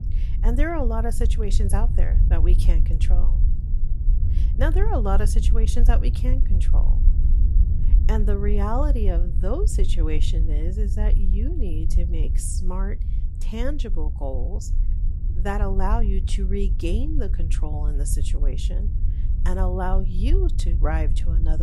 And there are a lot of situations out there that we can't control. Now there are a lot of situations that we can control. And the reality of those situations is, is that you need to make smart, tangible goals that allow you to regain the control in the situation and allow you to arrive to